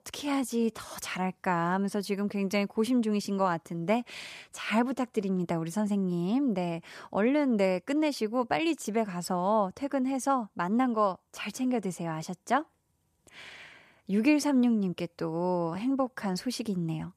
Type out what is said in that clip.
해야지 더 잘할까 하면서 지금 굉장히 고심 중이신 것 같은데 잘 부탁드립니다. 우리 선생님. 네. 얼른, 네, 끝내시고 빨리 집에 가서 퇴근해서 만난 거잘 챙겨드세요. 아셨죠? 6136님께 또 행복한 소식이 있네요.